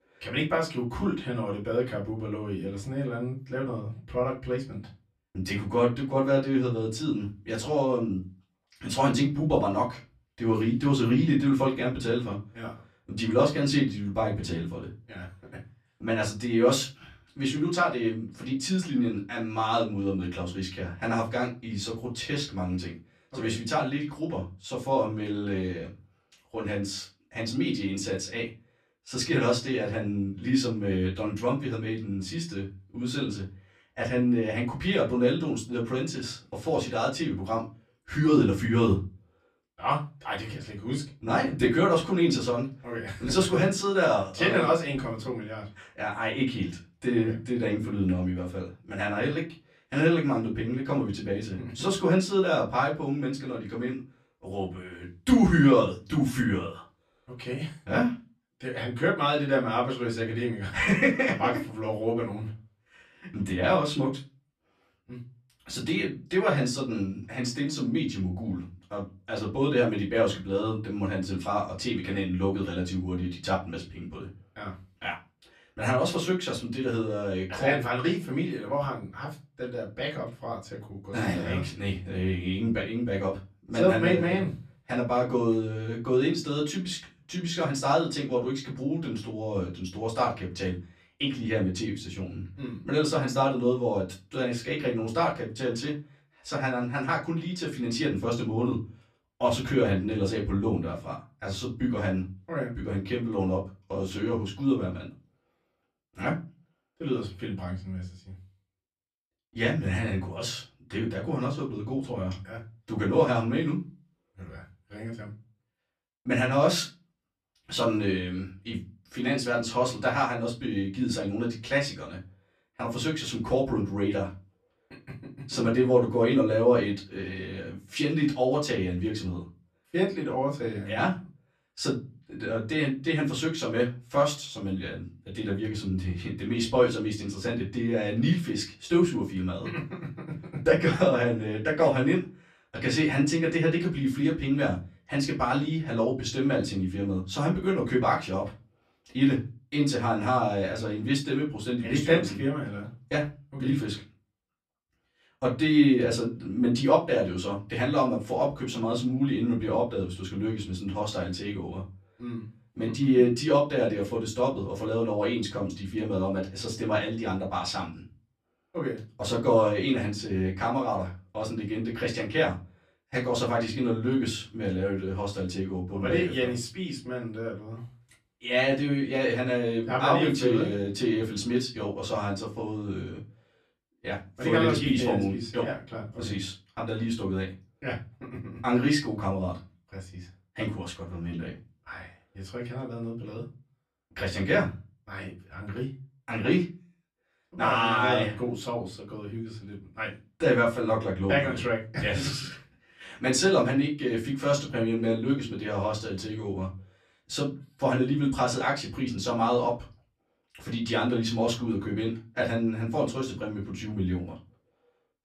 Kan man ikke bare skrive kult over det badekar, i, eller sådan et eller andet? Lave noget product placement? Det kunne godt, det kunne godt være, at det havde været tiden. Jeg tror... Jeg tror, han tænkte, at buber var nok. Det var, det var så rigeligt, det vil folk gerne betale for. Ja. de vil også gerne se det, de vil bare ikke betale for det. Ja. Men altså, det er også... Hvis vi nu tager det... Fordi tidslinjen er meget mudder med Claus Risk her. Han har haft gang i så grotesk mange ting. Okay. Så hvis vi tager det lidt i grupper, så for at melde øh, rundt hans, hans medieindsats af, så sker det også det, at han, ligesom øh, Donald Trump, vi havde med i den sidste udsendelse, at han, øh, han kopierer Dons The Apprentice og får sit eget tv-program hyret eller fyret. Ja, nej, det kan jeg slet ikke huske. Nej, det kørte også kun en sæson. Okay. Men så skulle han sidde der... Og... Tjente han også 1,2 milliard? Ja, nej, ikke helt. Det, okay. det, er der ingen forlydende om i hvert fald. Men han har heller ikke, han har heller ikke manglet penge, det kommer vi tilbage til. så skulle han sidde der og pege på unge mennesker, når de kom ind og råbe, du hyret, du fyret. Okay. Ja. Det, han kørte meget i det der med arbejdsløse akademikere. han bare kan få lov at råbe nogen. Men det er også smukt. Så det, det var hans, sådan, hans som mediemogul. Og, altså både det her med de bærske blade, dem måtte han til fra, og tv-kanalen lukkede relativt hurtigt, og de tabte en masse penge på det. Ja. Ja. Men han har også forsøgt sig som det, der hedder... Altså, kort... han fra en rig familie, eller hvor har han haft den der backup fra til at kunne gå sådan Ej, der, jeg, ikke, nej ingen, ingen backup. Men so han, made er, man. Han har bare gået, gået ind sted. Typisk, typisk og han startede ting, hvor du ikke skal bruge den store, den store startkapital ikke lige her med tv-stationen. Mm. Men ellers så han startet noget, hvor at, du, skal ikke rigtig nogen startkapital til, så han, han, har kun lige til at finansiere den første måned, og så kører han den ellers af på lån derfra. Altså så bygger han, okay. bygger han kæmpe lån op, og søger hos Gud og hver mand. Ja, det lyder som filmbranchen, vil jeg så sige. Ja, men han, han kunne også. Det, er jo, der kunne han også være blevet god, tror jeg. Ja. Du kan nå at have ham med nu. Det kan du være. ringer til ham. Men han har også sådan øh, i, finansverdens hustle, der har han også begivet sig i nogle af de klassikerne. Han har forsøgt sig som corporate raider, som er det, hvor du går ind og laver et øh, fjendtligt overtag af en virksomhed. Fjendtligt overtag ja. ja, så og det, det, han forsøgte sig med først, som er ja, det, der virker som det, det, mest spøjs og mest interessante, det er Nilfisk, støvsugerfirmaet. der, går han, øh, der går han ind og kan se, han tænker, at det her det kan blive flere penge værd. Han skal bare lige have lov at bestemme alting i firmaet. Så han begynder at købe aktier op i det, indtil han har altså, en vis stemmeprocent i bestyrelsen. Er det bestyrelsen. et dansk firma, eller hvad? Ja, okay. Lillefisk. Og det, altså, men de opdager det jo så. Det handler om at få opkøbt så meget som muligt, inden man bliver opdaget, hvis du skal lykkes med sådan et hostile takeover. Mm. Men de, de opdager det at få det stoppet og få lavet en overenskomst i firmaet om, at så altså, stemmer alle de andre bare sammen. Okay. Og så går en af hans uh, kammerater, også en legende, Christian Kær, han går så faktisk ind og lykkes med at lave et hostile takeover på dem. men det Janis Spies, manden der, eller hvad? Ja, det, ja han er, er afhængig til, ikke? til F.L. smith jo, og så har han så fået, øh, ja, det fået kan lidt han jo at spise for mig. Ja, klart. Okay. Præcis. Ham, der er lige stukket af. Ja. Angris, god kammerat. Præcis. Han kunne også godt være med i en dag. Nej, jeg tror ikke, han har lavet noget ballade. Christian Kjær? Nej, Angri. Angri? Nej. Han en god sovs og gået og hygget sig lidt. Nej. Det er i hvert fald nok lagt låg Back på on det. track. Yes. Men selvom han ikke fik første præmien med at lykkes med det her hostel takeover, så for han alligevel presset aktieprisen så meget op, fordi de andre ligesom også skal ud og købe ind, at han han får en trøstepræmie på 20 millioner.